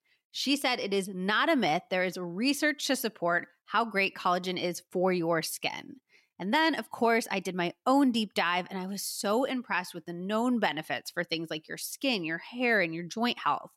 She said, It is not a myth. There is research to support how great collagen is for your skin. And then, of course, I did my own deep dive and I was so impressed with the known benefits for things like your skin, your hair, and your joint health.